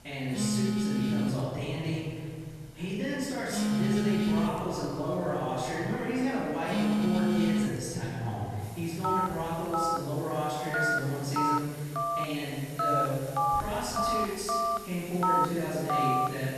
and his suits and becomes all dandy. He then starts visiting brothels in Lower Austria. Remember, he's got a wife and four kids at this time at home. He's going to brothels in Lower Austria, so no one sees him. And the prostitutes came forward in 2008 that